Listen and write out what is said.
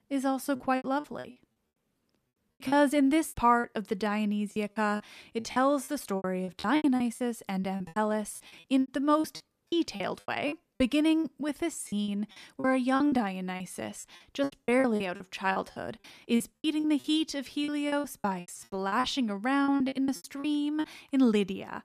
is also quite lovely. Because in this part of the Dionysiaca, it tells the story of Dionysus and Ampelus in the most Detailed way, beginning with a scene where a young Dionysus, just barely out of childhood, is beating the heat of Helios by splashing around in a stream in Lydia,